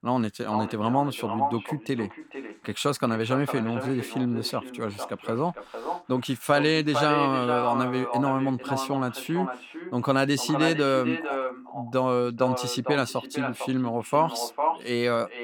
Là, on était, on était vraiment sur du docu-télé. Quelque chose qu'on n'avait jamais fait. Nous, on faisait des films de surf, tu vois, jusqu'à présent. Donc, il fallait déjà. Euh, on avait eu énormément de pression là-dessus. Donc, on a décidé de, de, d'anticiper la sortie du film Euroforce. Et